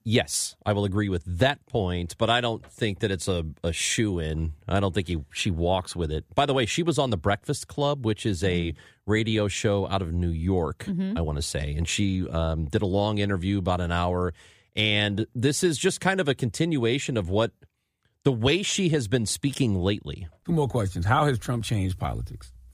yes i will agree with that point but i don't think that it's a, a shoe in i don't think he she walks with it by the way she was on the breakfast club which is a radio show out of new york mm-hmm. i want to say and she um, did a long interview about an hour and this is just kind of a continuation of what the way she has been speaking lately. two more questions how has trump changed politics